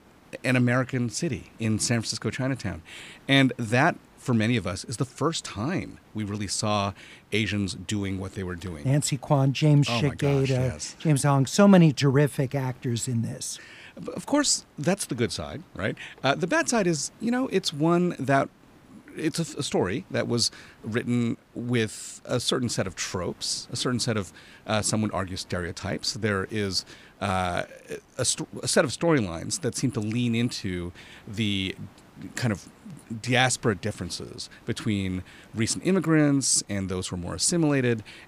An American city in San Francisco Chinatown, and that for many of us is the first time we really saw Asians doing what they were doing. Nancy Kwan, James oh Shigeta, gosh, yes. James Hong, so many terrific actors in this. Of course, that's the good side, right? Uh, the bad side is, you know, it's one that. It's a story that was written with a certain set of tropes, a certain set of, uh, some would argue, stereotypes. There is uh, a, st- a set of storylines that seem to lean into the kind of diaspora differences between recent immigrants and those who are more assimilated.